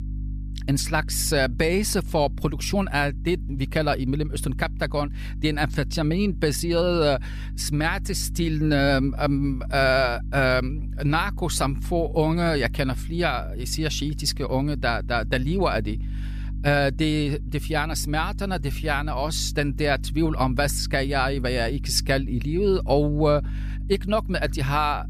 En slags uh, base for produktion af det, vi kalder i Mellemøsten Kaptagon. Det er en amfetamin-baseret uh, smärtestil. Um, uh, um, unge. Jeg kender flere, især shiitiske unge, der, der, der lever af det. Uh, det. Det fjerner smerterne, det fjerner også den der tvivl om, hvad jeg skal jeg, hvad jeg ikke skal i livet. Og uh, ikke nok med, at de har